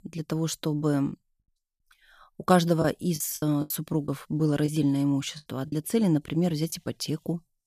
для того, чтобы у каждого из супругов было раздельное имущество, а для цели, например, взять ипотеку